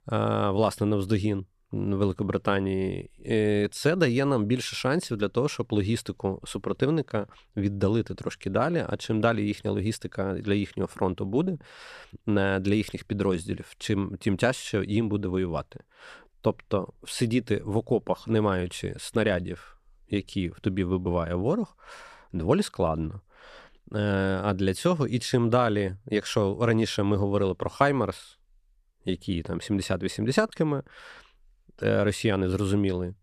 власне на вздогін. Великобританії і це дає нам більше шансів для того, щоб логістику супротивника віддалити трошки далі. А чим далі їхня логістика для їхнього фронту буде, для їхніх підрозділів, чим тим тяжче їм буде воювати. Тобто, сидіти в окопах, не маючи снарядів, які в тобі вибиває ворог, доволі складно. А для цього і чим далі, якщо раніше ми говорили про Хаймарс, які там 70 80 ками Росіяни зрозуміли,